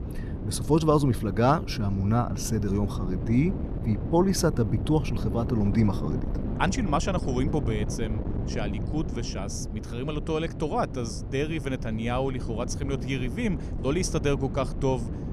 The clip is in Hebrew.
בסופו של דבר זו מפלגה שאמונה על סדר יום חרדי. והיא פוליסת הביטוח של חברת הלומדים החרדית. אנשיל, מה שאנחנו רואים פה בעצם, שהליכוד וש"ס מתחרים על אותו אלקטורט, אז דרעי ונתניהו לכאורה צריכים להיות יריבים, לא להסתדר כל כך טוב